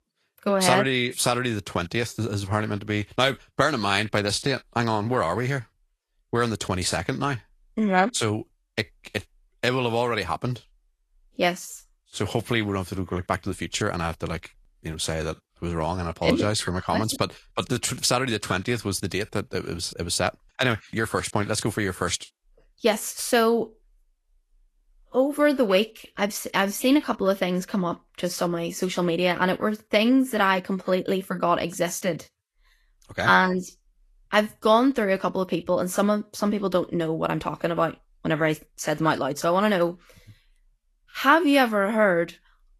Go ahead. Saturday Saturday the twentieth is apparently meant to be. Now bear in mind by this date hang on, where are we here? We're on the twenty second now. Yeah. So it it it will have already happened. Yes. So hopefully we don't have to go Back to the Future, and I have to like you know say that I was wrong and apologize for my comments. But but the t- Saturday the twentieth was the date that it was it was set. Anyway, your first point. Let's go for your first. Yes. So over the week, I've I've seen a couple of things come up just on my social media, and it were things that I completely forgot existed. Okay. And I've gone through a couple of people, and some of some people don't know what I'm talking about. Whenever I said them out loud, so I want to know. Have you ever heard